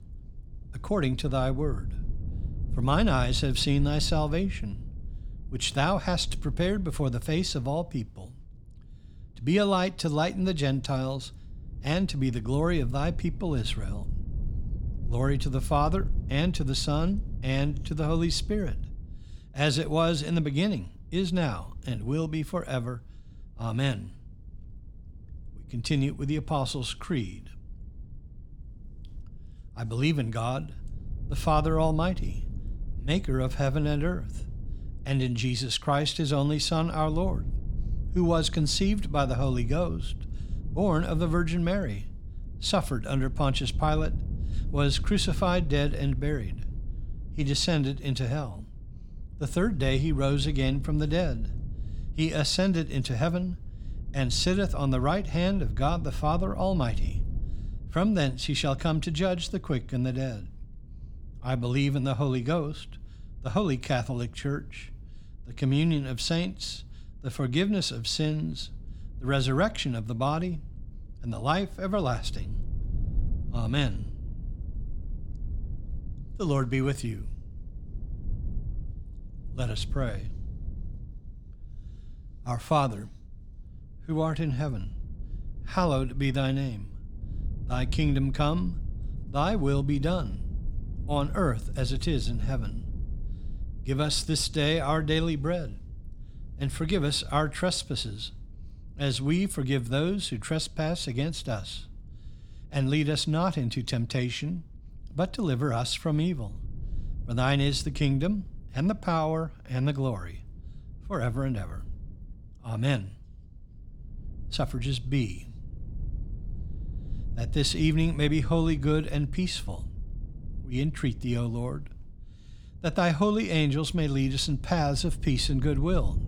according to thy word for mine eyes have seen thy salvation which thou hast prepared before the face of all people to be a light to lighten the gentiles and to be the glory of thy people israel. glory to the father. And to the Son and to the Holy Spirit, as it was in the beginning, is now, and will be forever. Amen. We continue with the Apostles' Creed. I believe in God, the Father Almighty, maker of heaven and earth, and in Jesus Christ, his only Son, our Lord, who was conceived by the Holy Ghost, born of the Virgin Mary, suffered under Pontius Pilate, Was crucified, dead, and buried. He descended into hell. The third day he rose again from the dead. He ascended into heaven and sitteth on the right hand of God the Father Almighty. From thence he shall come to judge the quick and the dead. I believe in the Holy Ghost, the holy Catholic Church, the communion of saints, the forgiveness of sins, the resurrection of the body, and the life everlasting. Amen. The Lord be with you. Let us pray. Our Father, who art in heaven, hallowed be thy name. Thy kingdom come, thy will be done, on earth as it is in heaven. Give us this day our daily bread, and forgive us our trespasses, as we forgive those who trespass against us. And lead us not into temptation, but deliver us from evil. For thine is the kingdom and the power and the glory for ever and ever. Amen. Suffrages B. That this evening may be holy, good, and peaceful, we entreat thee, O Lord. That thy holy angels may lead us in paths of peace and goodwill,